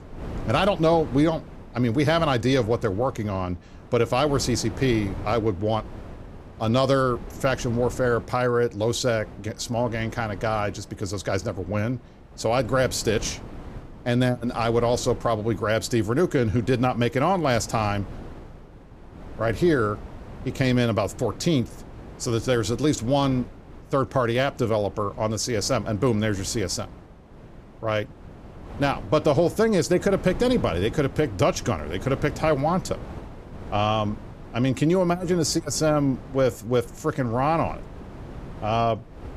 and I don't know, we don't, I mean, we have an idea of what they're working on, but if I were CCP, I would want another faction warfare pirate, low sec, small gang kind of guy, just because those guys never win. So I'd grab Stitch. And then I would also probably grab Steve Renukin, who did not make it on last time. Right here, he came in about 14th so that there's at least one third-party app developer on the csm and boom there's your csm right now but the whole thing is they could have picked anybody they could have picked dutch gunner they could have picked Hiwanto. Um, i mean can you imagine a csm with with freaking ron on it uh,